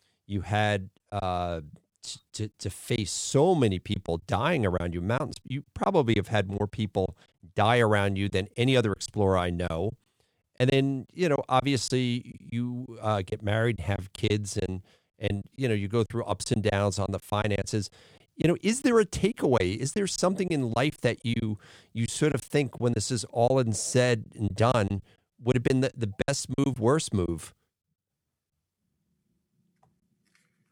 You had. Uh, to to face so many people dying around you, mountains, you probably have had more people die around you than any other explorer I know. And then, you know, obviously you uh, get married, have kids, and, and, you know, you go through ups and downs on the finances. You know, is there a takeaway? Is there something in life that you, you sort of think when this is all and said and done would have been the, the best move, worst move?